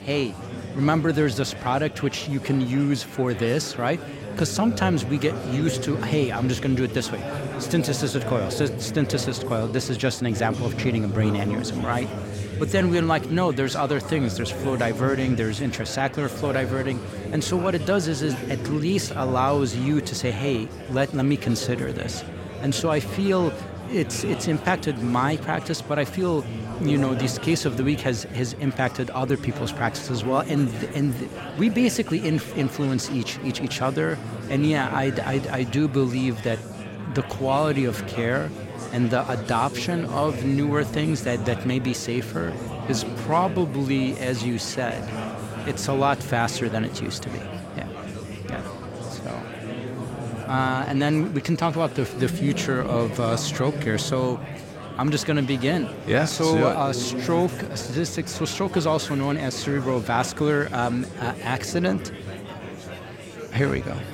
Hey. Remember, there's this product which you can use for this, right? Because sometimes we get used to, hey, I'm just going to do it this way. stent coil, stent-assisted coil. This is just an example of treating a brain aneurysm, right? But then we're like, no, there's other things. There's flow diverting. There's intrasaccular flow diverting. And so what it does is, is it at least allows you to say, hey, let let me consider this. And so I feel it's it's impacted my practice, but I feel you know this case of the week has has impacted other people's practices as well and th- and th- we basically inf- influence each, each each other and yeah I, I i do believe that the quality of care and the adoption of newer things that that may be safer is probably as you said it's a lot faster than it used to be yeah yeah so uh and then we can talk about the the future of uh, stroke care so I'm just gonna begin yeah so let's do it. Uh, stroke uh, statistics so stroke is also known as cerebrovascular um, uh, accident uh, here we go uh,